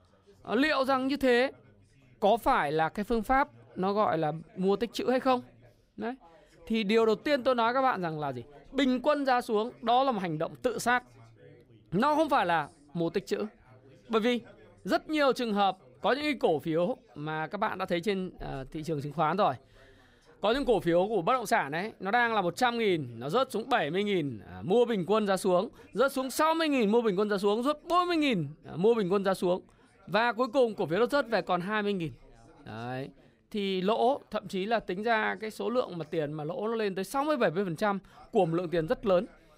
Liệu rằng như thế Có phải là cái phương pháp Nó gọi là mua tích chữ hay không Đấy. Thì điều đầu tiên tôi nói các bạn rằng là gì Bình quân ra xuống Đó là một hành động tự sát nó không phải là một tích chữ. Bởi vì rất nhiều trường hợp có những cổ phiếu mà các bạn đã thấy trên thị trường chứng khoán rồi. Có những cổ phiếu của bất động sản ấy, nó đang là 100.000, nó rớt xuống 70.000, à, mua bình quân ra xuống. Rớt xuống 60.000, mua bình quân ra xuống. Rớt 40.000, à, mua bình quân ra xuống. Và cuối cùng cổ phiếu nó rớt về còn 20.000. Thì lỗ, thậm chí là tính ra cái số lượng mà tiền mà lỗ nó lên tới 67% của một lượng tiền rất lớn.